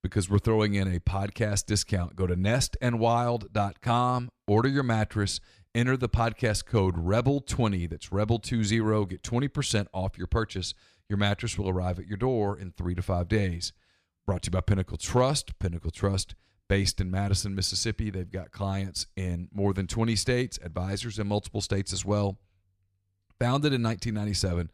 because we're throwing in a podcast discount. Go to nestandwild.com, order your mattress. Enter the podcast code REBEL20 that's REBEL20 get 20% off your purchase. Your mattress will arrive at your door in 3 to 5 days. Brought to you by Pinnacle Trust. Pinnacle Trust, based in Madison, Mississippi. They've got clients in more than 20 states, advisors in multiple states as well. Founded in 1997,